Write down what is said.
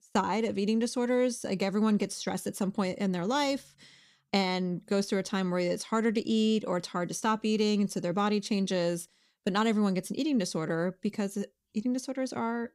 side of eating disorders. Like everyone gets stressed at some point in their life and goes through a time where it's harder to eat or it's hard to stop eating. And so their body changes, but not everyone gets an eating disorder because eating disorders are